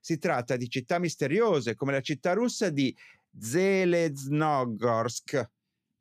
Si tratta di città misteriose come la città russa di Zelensnogorsk,